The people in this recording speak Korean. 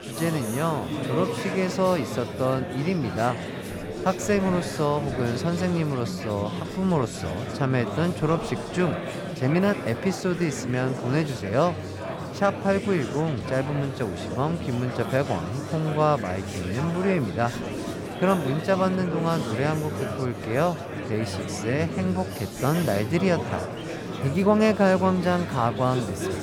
졸업식에서 있었던 일입니다. 학생으로서 혹은 선생님으로서, 학부모로서 참여했던 졸업식 중 재미난 에피소드 있으면 보내주세요. 샵8910 짧은 문자 50원 긴 문자 100원 콩과 마이케인은 무료입니다. 그럼 문자 받는 동안 노래 한곡 듣고 올게요. 데이식스의 행복했던 날들이었다. 이기광의 가요광장 가광